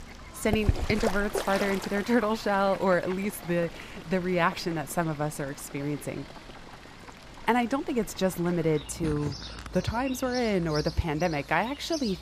sending introverts farther into their turtle shell, or at least the, the reaction that some of us are experiencing? And I don't think it's just limited to the times we're in or the pandemic. I actually